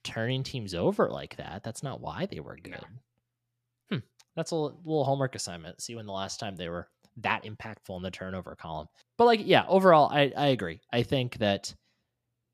Turning teams over like that—that's not why they were good. No. Hmm. That's a little homework assignment. See when the last time they were that impactful in the turnover column. But like, yeah, overall, I, I agree. I think that,